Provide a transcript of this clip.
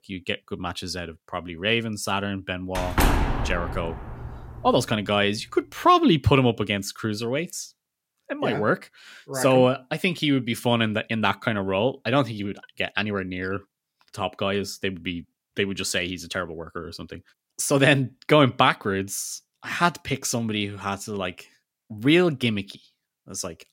you get good matches out of probably Raven, Saturn, Benoit, Jericho, all those kind of guys. You could probably put him up against cruiserweights. It yeah. might work. Right. So uh, I think he would be fun in that in that kind of role. I don't think he would get anywhere near the top guys. They would be they would just say he's a terrible worker or something. So then going backwards, I had to pick somebody who had to like real gimmicky it's like